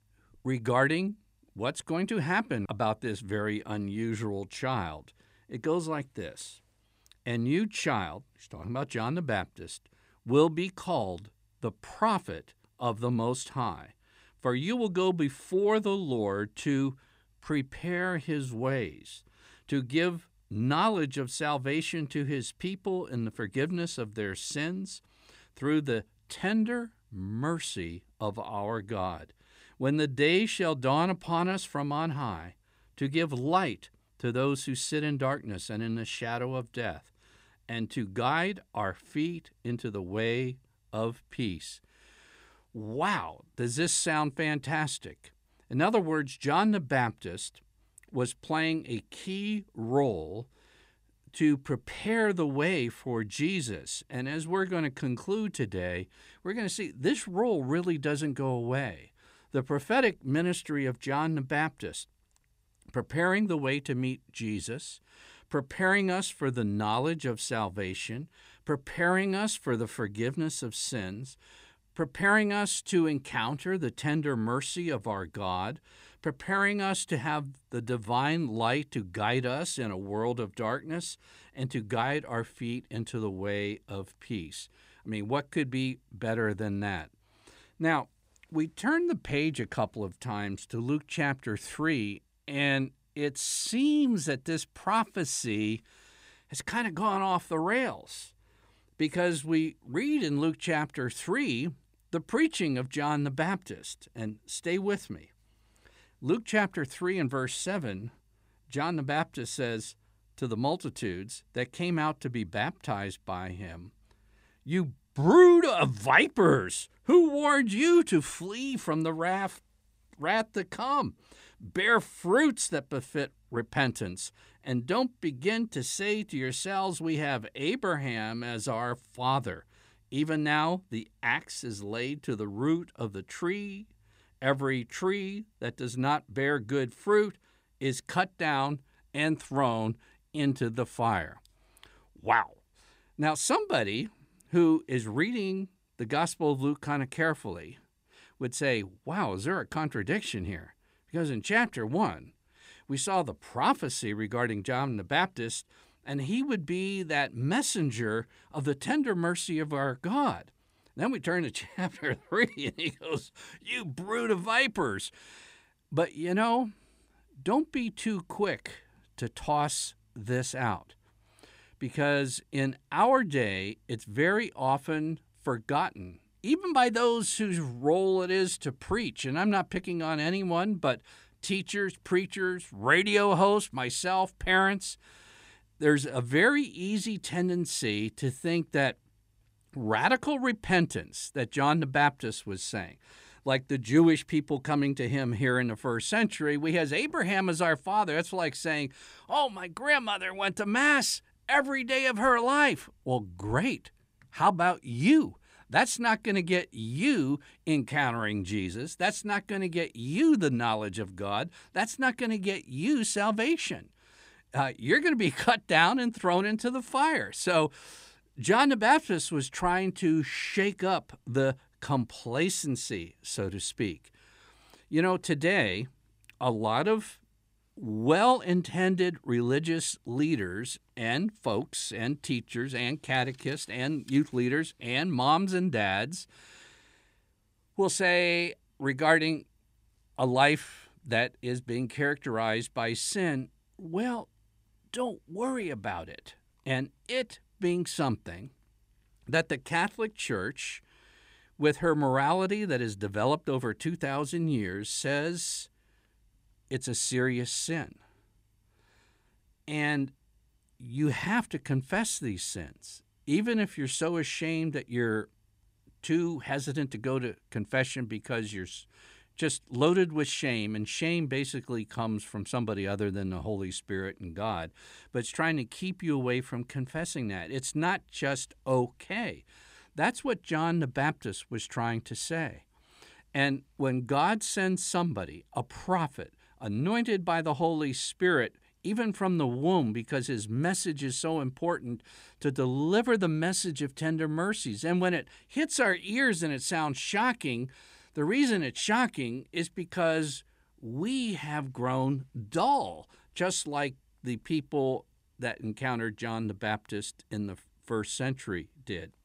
regarding What's going to happen about this very unusual child? It goes like this and you child, he's talking about John the Baptist, will be called the prophet of the Most High, for you will go before the Lord to prepare his ways, to give knowledge of salvation to his people in the forgiveness of their sins through the tender mercy of our God. When the day shall dawn upon us from on high, to give light to those who sit in darkness and in the shadow of death, and to guide our feet into the way of peace. Wow, does this sound fantastic? In other words, John the Baptist was playing a key role to prepare the way for Jesus. And as we're going to conclude today, we're going to see this role really doesn't go away. The prophetic ministry of John the Baptist, preparing the way to meet Jesus, preparing us for the knowledge of salvation, preparing us for the forgiveness of sins, preparing us to encounter the tender mercy of our God, preparing us to have the divine light to guide us in a world of darkness and to guide our feet into the way of peace. I mean, what could be better than that? Now, we turn the page a couple of times to luke chapter 3 and it seems that this prophecy has kind of gone off the rails because we read in luke chapter 3 the preaching of john the baptist and stay with me luke chapter 3 and verse 7 john the baptist says to the multitudes that came out to be baptized by him you Brood of vipers, who warned you to flee from the wrath, wrath to come? Bear fruits that befit repentance, and don't begin to say to yourselves, We have Abraham as our father. Even now, the axe is laid to the root of the tree. Every tree that does not bear good fruit is cut down and thrown into the fire. Wow. Now, somebody. Who is reading the Gospel of Luke kind of carefully would say, Wow, is there a contradiction here? Because in chapter one, we saw the prophecy regarding John the Baptist, and he would be that messenger of the tender mercy of our God. Then we turn to chapter three, and he goes, You brood of vipers! But you know, don't be too quick to toss this out because in our day it's very often forgotten even by those whose role it is to preach and i'm not picking on anyone but teachers preachers radio hosts myself parents there's a very easy tendency to think that radical repentance that john the baptist was saying like the jewish people coming to him here in the first century we has abraham as our father that's like saying oh my grandmother went to mass Every day of her life. Well, great. How about you? That's not going to get you encountering Jesus. That's not going to get you the knowledge of God. That's not going to get you salvation. Uh, you're going to be cut down and thrown into the fire. So, John the Baptist was trying to shake up the complacency, so to speak. You know, today, a lot of well intended religious leaders and folks and teachers and catechists and youth leaders and moms and dads will say regarding a life that is being characterized by sin, well, don't worry about it. And it being something that the Catholic Church, with her morality that has developed over 2,000 years, says. It's a serious sin. And you have to confess these sins, even if you're so ashamed that you're too hesitant to go to confession because you're just loaded with shame. And shame basically comes from somebody other than the Holy Spirit and God, but it's trying to keep you away from confessing that. It's not just okay. That's what John the Baptist was trying to say. And when God sends somebody, a prophet, Anointed by the Holy Spirit, even from the womb, because his message is so important to deliver the message of tender mercies. And when it hits our ears and it sounds shocking, the reason it's shocking is because we have grown dull, just like the people that encountered John the Baptist in the first century did.